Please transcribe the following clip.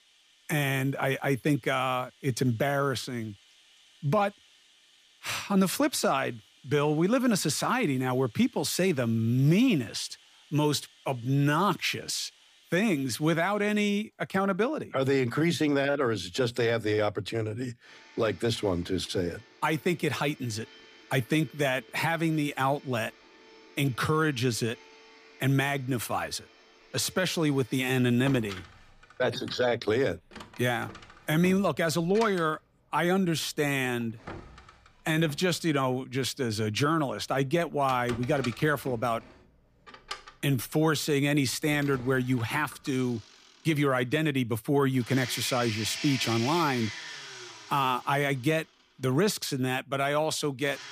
And I, I think uh, it's embarrassing. But on the flip side, Bill, we live in a society now where people say the meanest, most obnoxious things without any accountability. Are they increasing that or is it just they have the opportunity like this one to say it? I think it heightens it. I think that having the outlet encourages it and magnifies it, especially with the anonymity. That's exactly it. Yeah. I mean, look, as a lawyer, I understand. And if just, you know, just as a journalist, I get why we got to be careful about enforcing any standard where you have to give your identity before you can exercise your speech online. Uh, I, I get the risks in that, but I also get